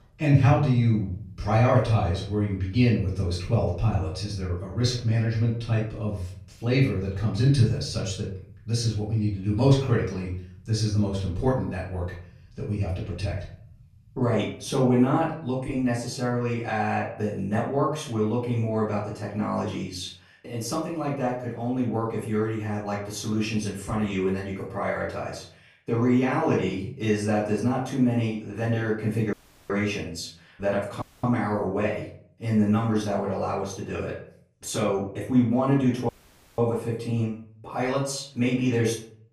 And how do you prioritize where you begin with those twelve pilots? Is there a risk management type of flavor that comes into this, such that? this is what we need to do most critically this is the most important network that we have to protect right so we're not looking necessarily at the networks we're looking more about the technologies and something like that could only work if you already have like the solutions in front of you and then you could prioritize the reality is that there's not too many vendor configurations that have come our way in the numbers that would allow us to do it so if we want to do 12 or 15 pilots maybe there's